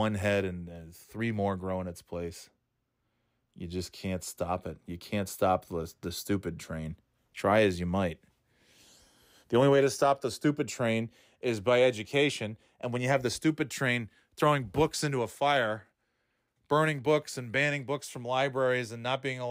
head and uh, three more grow in its place. You just can't stop it. You can't stop the the stupid train. Try as you might. The only way to stop the stupid train is by education, and when you have the stupid train throwing books into a fire, burning books and banning books from libraries and not being